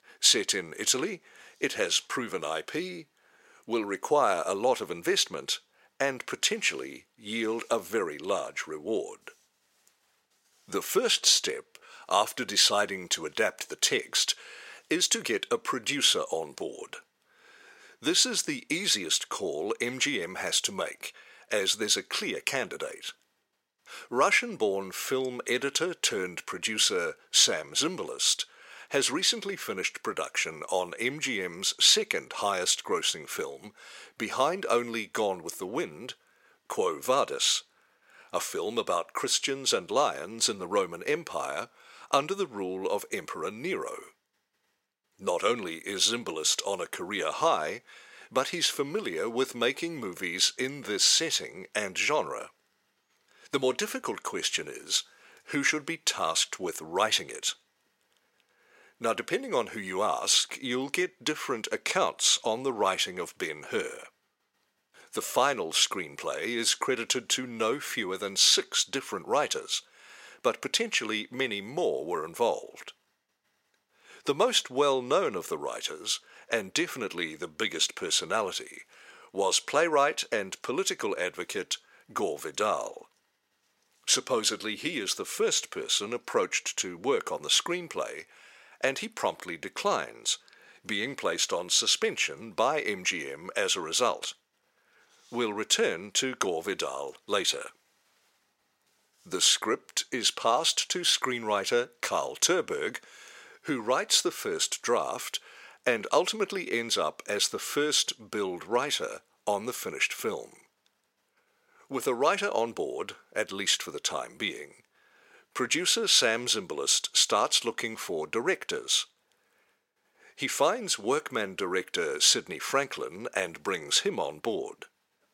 Set in Italy, it has proven IP, will require a lot of investment, and potentially yield a very large reward. The first step. After deciding to adapt the text, is to get a producer on board. This is the easiest call MGM has to make, as there's a clear candidate. Russian born film editor turned producer Sam Zimbalist has recently finished production on MGM's second highest grossing film, behind Only Gone with the Wind, Quo Vadis, a film about Christians and lions in the Roman Empire. Under the rule of Emperor Nero. Not only is Zimbalist on a career high, but he's familiar with making movies in this setting and genre. The more difficult question is who should be tasked with writing it? Now, depending on who you ask, you'll get different accounts on the writing of Ben Hur. The final screenplay is credited to no fewer than six different writers. But potentially many more were involved. The most well known of the writers, and definitely the biggest personality, was playwright and political advocate Gore Vidal. Supposedly, he is the first person approached to work on the screenplay, and he promptly declines, being placed on suspension by MGM as a result. We'll return to Gore Vidal later. The script is passed to screenwriter Carl Turberg who writes the first draft and ultimately ends up as the first billed writer on the finished film. With a writer on board at least for the time being, producer Sam Zimbalist starts looking for directors. He finds workman director Sidney Franklin and brings him on board.